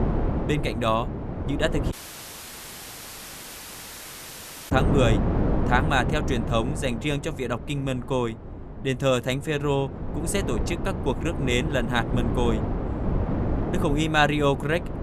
Bên cạnh đó, như đã thực hiện tháng 10, tháng mà theo truyền thống dành riêng cho việc đọc kinh mân côi, đền thờ thánh Phêrô cũng sẽ tổ chức các cuộc rước nến lần hạt mân côi. Đức Hồng y Mario crack